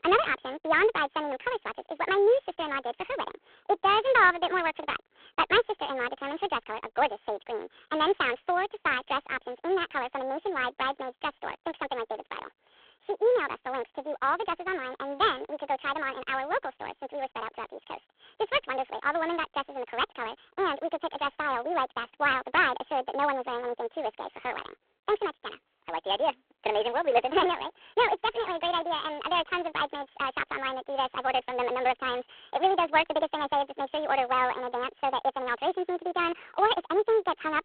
another option beyond the bride sending them color swatches is what my new sister-in-law did for her wedding it does involve a bit more work for the bride but my sister-in-law determined her dress color a gorgeous sage green and then found 4 to 5 dress options in that color from a nationwide bridesmaids dress store think something like David's Bridal she emailed us the links to view all the dresses online and then we could go try them on in our local stores since we were spread out throughout the East Coast. This worked wonderfully. All the women got dresses in the correct color and we could pick a dress style we liked best while the bride assured that no one was wearing anything too risque for her wedding. Thanks so much, Jenna. I like the idea. It's an amazing world we live in. I know, right? No, it's definitely a great idea, and there are tons of bridesmaids uh, shops online that do this. I've ordered from them a number of times. It really does work. The biggest thing I say is just make sure you order well in advance, so that if any alterations need to be done, or if anything gets hung up